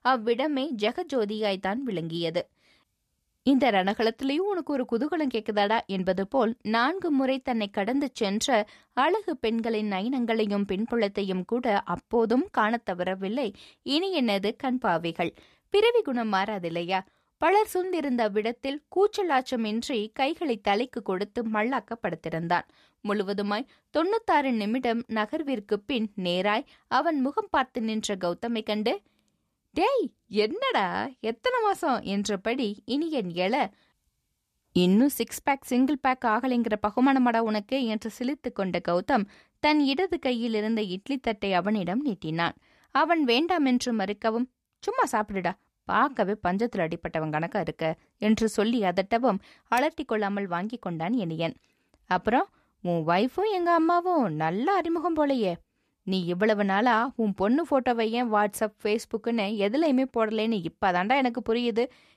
அவ்விடமே ஜெகஜோதியாய்தான் விளங்கியது இந்த ரணகலத்திலேயும் உனக்கு ஒரு குதூகலம் கேட்குதாடா என்பது போல் நான்கு முறை தன்னை கடந்து சென்ற அழகு பெண்களின் நயனங்களையும் பின்புலத்தையும் கூட அப்போதும் காணத்தவறவில்லை இனி என்னது கண்பாவிகள் பிறவி குணம் மாறாதில்லையா பலர் சுந்திருந்த விடத்தில் கூச்சலாச்சமின்றி கைகளை தலைக்கு கொடுத்து மல்லாக்கப்படுத்திருந்தான் முழுவதுமாய் தொண்ணூத்தாறு நிமிடம் நகர்விற்கு பின் நேராய் அவன் முகம் பார்த்து நின்ற கௌதமை கண்டு டேய் என்னடா எத்தனை மாசம் என்றபடி இனி என் எழ இன்னும் சிக்ஸ் பேக் சிங்கிள் பேக் ஆகலைங்கிற பகுமானமடா உனக்கே என்று சிலித்துக் கொண்ட கௌதம் தன் இடது கையில் இருந்த இட்லி தட்டை அவனிடம் நீட்டினான் அவன் வேண்டாம் என்று மறுக்கவும் சும்மா சாப்பிடுடா பார்க்கவே பஞ்சத்தில் அடிப்பட்டவன் கணக்கா இருக்க என்று சொல்லி அதட்டவும் அலட்டி கொள்ளாமல் வாங்கி கொண்டான் இனியன் அப்புறம் உன் ஒய்ஃபும் எங்க அம்மாவும் நல்ல அறிமுகம் போலையே நீ இவ்வளவு நாளா உன் பொண்ணு போட்டோவையும் ஏன் வாட்ஸ்அப் ஃபேஸ்புக்குன்னு எதுலையுமே போடலேன்னு தாண்டா எனக்கு புரியுது